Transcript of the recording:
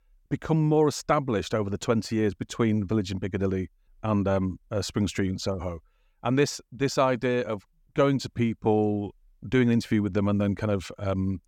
become more established over the 20 years between Village in Piccadilly and um, uh, spring street in soho and this this idea of going to people doing an interview with them and then kind of um,